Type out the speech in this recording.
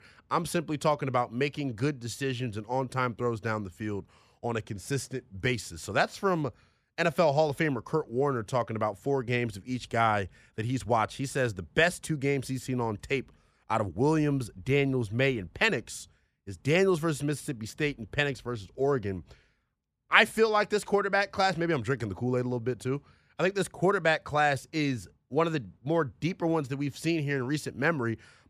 I'm simply talking about making good decisions and on-time throws down the field on a consistent basis. So that's from NFL Hall of Famer Kurt Warner talking about four games of each guy that he's watched. He says the best two games he's seen on tape out of Williams, Daniels, May, and Pennix is Daniels versus Mississippi State and Pennix versus Oregon. I feel like this quarterback class, maybe I'm drinking the Kool-Aid a little bit too, I think this quarterback class is one of the more deeper ones that we've seen here in recent memory.